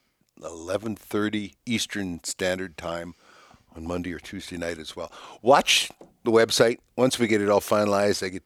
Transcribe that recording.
eleven thirty Eastern Standard Time on Monday or Tuesday night as well. Watch the website once we get it all finalized I get,